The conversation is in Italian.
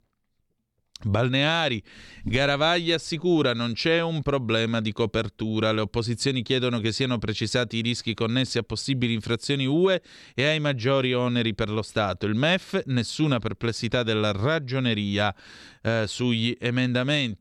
Balneari Garavaglia sicura, non c'è un problema di copertura. Le opposizioni chiedono che siano precisati i rischi connessi a possibili infrazioni UE e ai maggiori oneri per lo Stato. Il MEF, nessuna perplessità della ragioneria eh, sugli